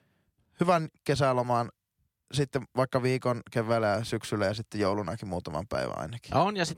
hyvän kesälomaan sitten vaikka viikon keväällä ja syksyllä ja sitten joulunakin muutaman päivän ainakin. On ja